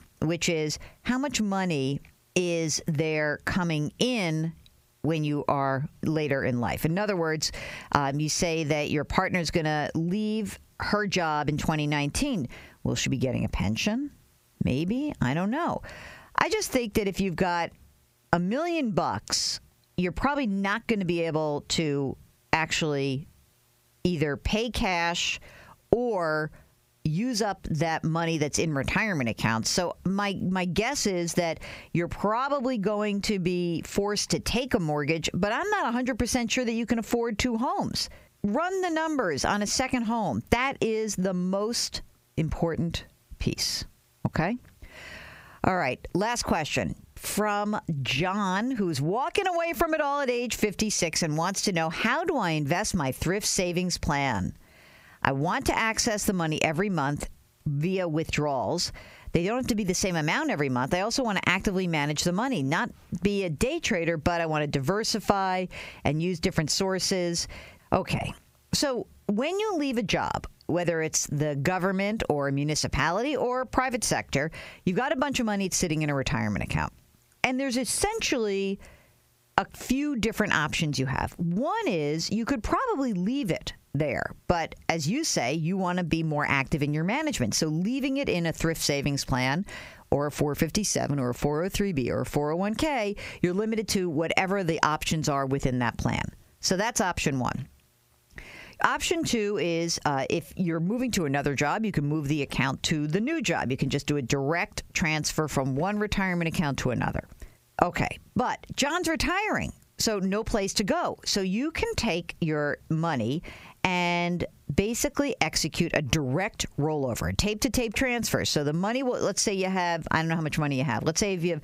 which is how much money is there coming in when you are later in life? In other words, um, you say that your partner's going to leave her job in 2019. Will she be getting a pension? Maybe. I don't know. I just think that if you've got a million bucks, you're probably not going to be able to actually either pay cash. Or use up that money that's in retirement accounts. So, my, my guess is that you're probably going to be forced to take a mortgage, but I'm not 100% sure that you can afford two homes. Run the numbers on a second home. That is the most important piece. Okay. All right. Last question from John, who's walking away from it all at age 56 and wants to know how do I invest my thrift savings plan? I want to access the money every month via withdrawals. They don't have to be the same amount every month. I also want to actively manage the money, not be a day trader, but I want to diversify and use different sources. Okay. So, when you leave a job, whether it's the government or a municipality or private sector, you've got a bunch of money sitting in a retirement account. And there's essentially a few different options you have. One is you could probably leave it. There. But as you say, you want to be more active in your management. So leaving it in a thrift savings plan or a 457 or a 403B or a 401K, you're limited to whatever the options are within that plan. So that's option one. Option two is uh, if you're moving to another job, you can move the account to the new job. You can just do a direct transfer from one retirement account to another. Okay. But John's retiring. So no place to go. So you can take your money. And basically execute a direct rollover, tape to tape transfer. So the money will let's say you have I don't know how much money you have. Let's say if you have